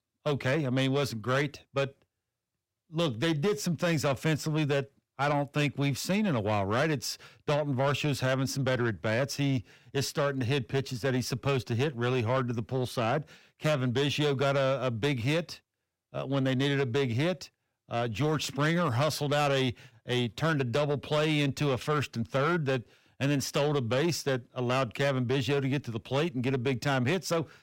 okay. I mean, he wasn't great, but look, they did some things offensively that. I don't think we've seen in a while, right? It's Dalton Varsho's having some better at bats. He is starting to hit pitches that he's supposed to hit really hard to the pull side. Kevin Biggio got a, a big hit uh, when they needed a big hit. Uh, George Springer hustled out a a turned a double play into a first and third that and then stole a the base that allowed Kevin Biggio to get to the plate and get a big time hit. So